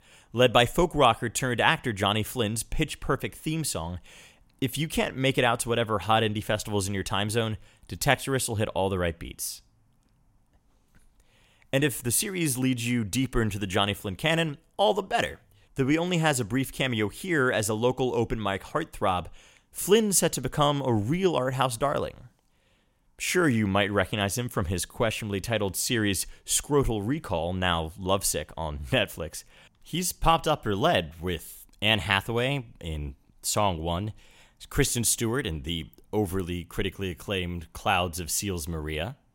led by folk rocker-turned-actor Johnny Flynn's pitch-perfect theme song, if you can't make it out to whatever hot indie festivals in your time zone, *Detectorists* will hit all the right beats. And if the series leads you deeper into the Johnny Flynn canon, all the better. Though he only has a brief cameo here as a local open mic heartthrob, Flynn's set to become a real art house darling. Sure, you might recognize him from his questionably titled series Scrotal Recall, now lovesick on Netflix. He's popped up or led with Anne Hathaway in Song One, Kristen Stewart in the overly critically acclaimed Clouds of Seals Maria,